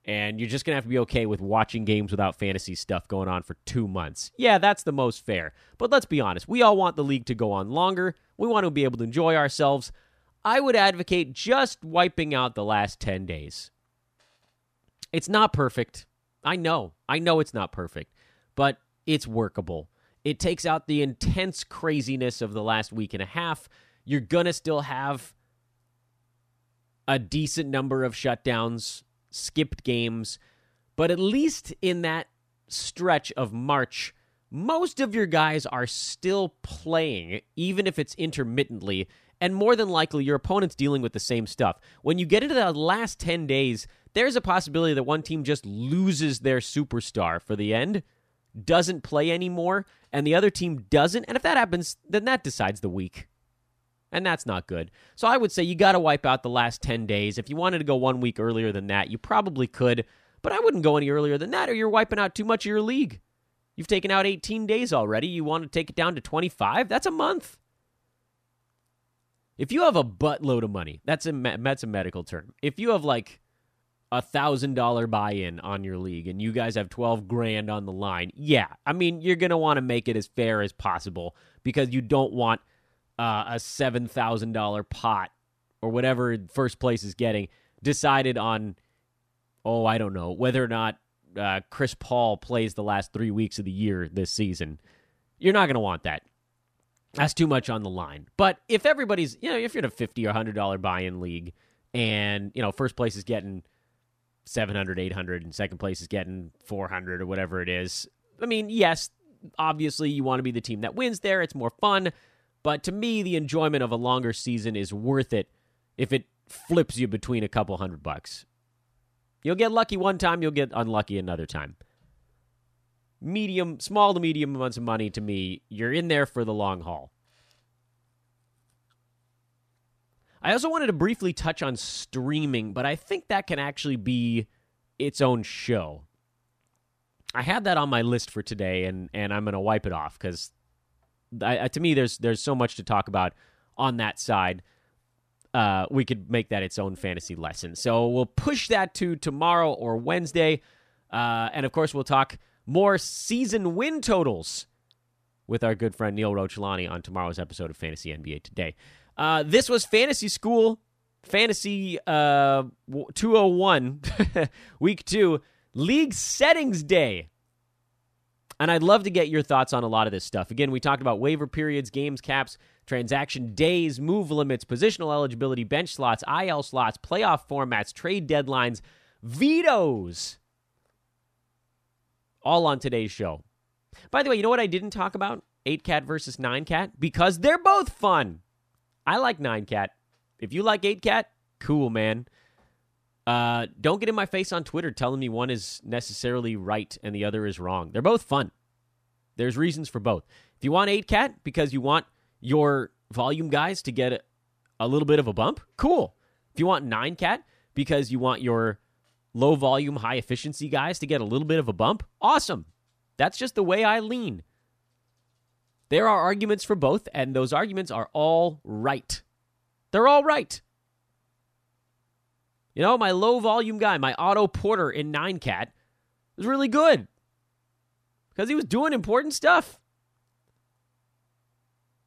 And you're just going to have to be okay with watching games without fantasy stuff going on for two months. Yeah, that's the most fair. But let's be honest. We all want the league to go on longer. We want to be able to enjoy ourselves. I would advocate just wiping out the last 10 days. It's not perfect. I know. I know it's not perfect. But it's workable. It takes out the intense craziness of the last week and a half. You're going to still have a decent number of shutdowns. Skipped games, but at least in that stretch of March, most of your guys are still playing, even if it's intermittently. And more than likely, your opponent's dealing with the same stuff. When you get into the last 10 days, there's a possibility that one team just loses their superstar for the end, doesn't play anymore, and the other team doesn't. And if that happens, then that decides the week and that's not good so i would say you got to wipe out the last 10 days if you wanted to go one week earlier than that you probably could but i wouldn't go any earlier than that or you're wiping out too much of your league you've taken out 18 days already you want to take it down to 25 that's a month if you have a buttload of money that's a, that's a medical term if you have like a thousand dollar buy-in on your league and you guys have 12 grand on the line yeah i mean you're gonna want to make it as fair as possible because you don't want uh, a $7000 pot or whatever first place is getting decided on oh i don't know whether or not uh, chris paul plays the last three weeks of the year this season you're not gonna want that that's too much on the line but if everybody's you know if you're in a $50 or $100 buy-in league and you know first place is getting 700 800 and second place is getting 400 or whatever it is i mean yes obviously you want to be the team that wins there it's more fun but to me the enjoyment of a longer season is worth it if it flips you between a couple hundred bucks you'll get lucky one time you'll get unlucky another time medium small to medium amounts of money to me you're in there for the long haul i also wanted to briefly touch on streaming but i think that can actually be its own show i had that on my list for today and, and i'm going to wipe it off because I, to me, there's there's so much to talk about on that side. Uh, we could make that its own fantasy lesson. So we'll push that to tomorrow or Wednesday, uh, and of course, we'll talk more season win totals with our good friend Neil Rochelani on tomorrow's episode of Fantasy NBA. Today, uh, this was Fantasy School Fantasy uh, 201 Week Two League Settings Day. And I'd love to get your thoughts on a lot of this stuff. Again, we talked about waiver periods, games, caps, transaction days, move limits, positional eligibility, bench slots, IL slots, playoff formats, trade deadlines, vetoes. All on today's show. By the way, you know what I didn't talk about? Eight Cat versus Nine Cat? Because they're both fun. I like Nine Cat. If you like Eight Cat, cool, man. Don't get in my face on Twitter telling me one is necessarily right and the other is wrong. They're both fun. There's reasons for both. If you want 8CAT because you want your volume guys to get a little bit of a bump, cool. If you want 9CAT because you want your low volume, high efficiency guys to get a little bit of a bump, awesome. That's just the way I lean. There are arguments for both, and those arguments are all right. They're all right. You know, my low volume guy, my Otto Porter in nine cat, was really good because he was doing important stuff.